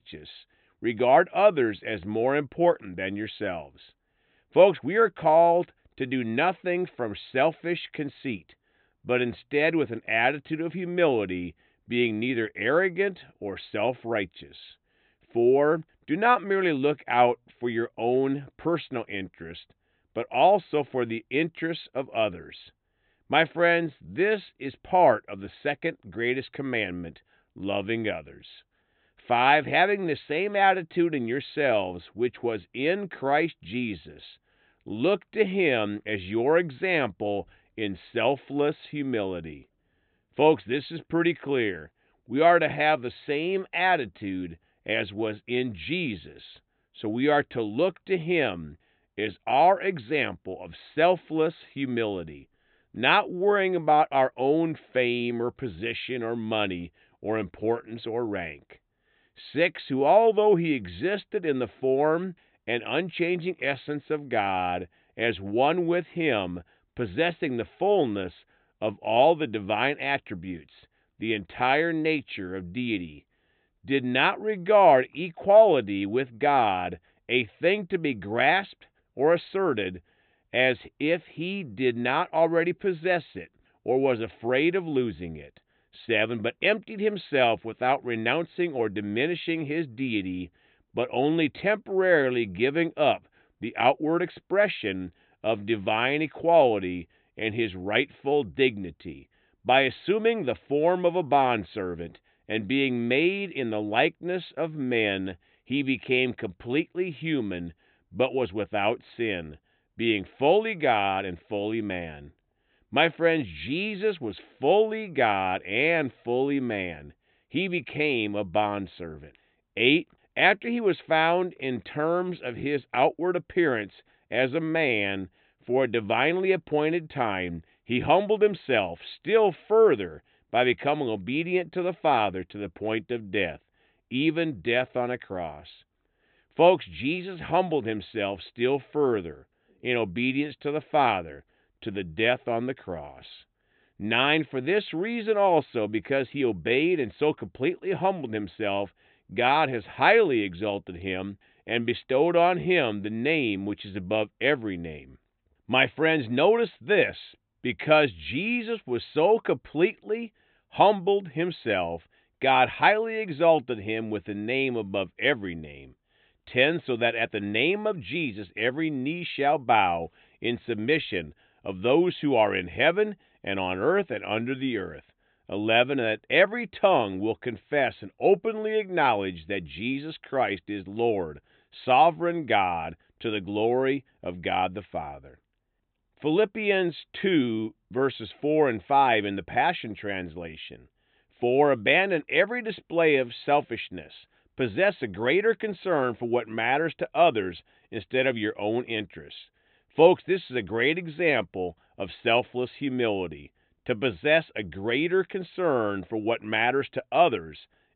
regard others as more important than yourselves folks we are called to do nothing from selfish conceit but instead with an attitude of humility being neither arrogant or self-righteous for do not merely look out for your own personal interest but also for the interests of others my friends, this is part of the second greatest commandment loving others. Five, having the same attitude in yourselves which was in Christ Jesus, look to him as your example in selfless humility. Folks, this is pretty clear. We are to have the same attitude as was in Jesus. So we are to look to him as our example of selfless humility. Not worrying about our own fame or position or money or importance or rank. Six, who although he existed in the form and unchanging essence of God as one with him, possessing the fullness of all the divine attributes, the entire nature of deity, did not regard equality with God a thing to be grasped or asserted. As if he did not already possess it or was afraid of losing it. 7. But emptied himself without renouncing or diminishing his deity, but only temporarily giving up the outward expression of divine equality and his rightful dignity. By assuming the form of a bondservant and being made in the likeness of men, he became completely human, but was without sin. Being fully God and fully man. My friends, Jesus was fully God and fully man. He became a bondservant. Eight, after he was found in terms of his outward appearance as a man for a divinely appointed time, he humbled himself still further by becoming obedient to the Father to the point of death, even death on a cross. Folks, Jesus humbled himself still further. In obedience to the Father, to the death on the cross. Nine. For this reason also, because he obeyed and so completely humbled himself, God has highly exalted him and bestowed on him the name which is above every name. My friends, notice this. Because Jesus was so completely humbled himself, God highly exalted him with the name above every name. 10. So that at the name of Jesus every knee shall bow in submission of those who are in heaven and on earth and under the earth. 11. That every tongue will confess and openly acknowledge that Jesus Christ is Lord, sovereign God, to the glory of God the Father. Philippians 2 verses 4 and 5 in the Passion Translation. For abandon every display of selfishness. Possess a greater concern for what matters to others instead of your own interests. Folks, this is a great example of selfless humility. To possess a greater concern for what matters to others